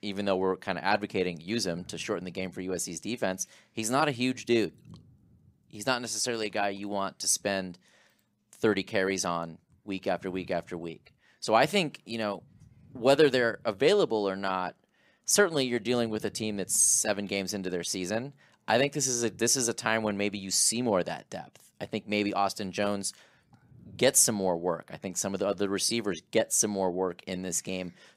even though we're kinda of advocating use him to shorten the game for USC's defense, he's not a huge dude. He's not necessarily a guy you want to spend thirty carries on week after week after week. So I think, you know, whether they're available or not, certainly you're dealing with a team that's seven games into their season. I think this is a this is a time when maybe you see more of that depth. I think maybe Austin Jones Get some more work. I think some of the other receivers get some more work in this game